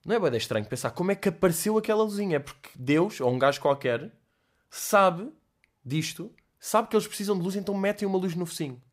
Não é bem estranho pensar como é que apareceu aquela luzinha? É porque Deus, ou um gajo qualquer, sabe disto, sabe que eles precisam de luz, então metem uma luz no focinho.